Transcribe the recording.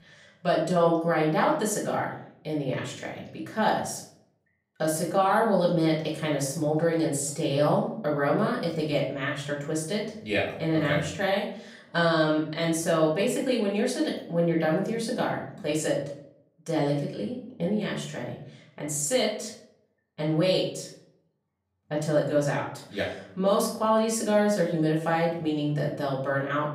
But don't grind out the cigar in the ashtray because a cigar will emit a kind of smoldering and stale aroma if they get mashed or twisted yeah. in an okay. ashtray. Um, and so basically, when you're, when you're done with your cigar, place it delicately. In the ashtray and sit and wait until it goes out. Yeah. Most quality cigars are humidified, meaning that they'll burn out